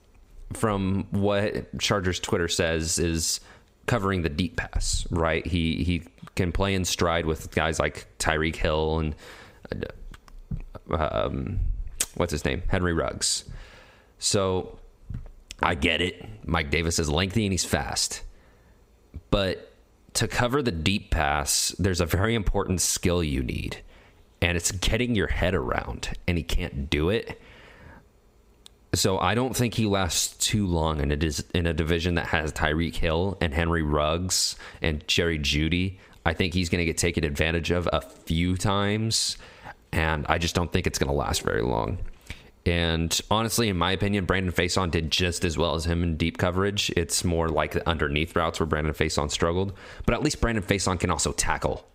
from what Chargers Twitter says is covering the deep pass, right? He he can play in stride with guys like Tyreek Hill and um, what's his name? Henry Ruggs. So, I get it. Mike Davis is lengthy and he's fast. But to cover the deep pass, there's a very important skill you need, and it's getting your head around, and he can't do it. So, I don't think he lasts too long. And it is in a division that has Tyreek Hill and Henry Ruggs and Jerry Judy. I think he's going to get taken advantage of a few times, and I just don't think it's going to last very long. And honestly, in my opinion, Brandon Faison did just as well as him in deep coverage. It's more like the underneath routes where Brandon Faison struggled. But at least Brandon Faison can also tackle